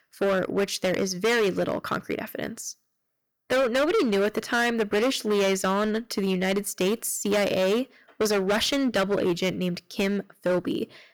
for which there is very little concrete evidence. Though nobody knew at the time, the British liaison to the United States CIA was a Russian double agent named Kim Philby.